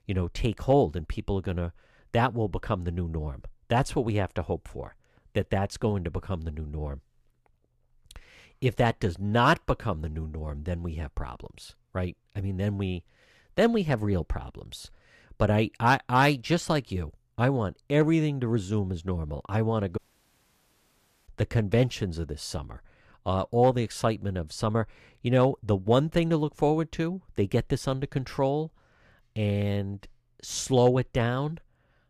you know take hold and people are going to that will become the new norm that's what we have to hope for that that's going to become the new norm if that does not become the new norm then we have problems right i mean then we then we have real problems but i i, I just like you i want everything to resume as normal i want to go the conventions of this summer uh, all the excitement of summer. You know, the one thing to look forward to, they get this under control and slow it down,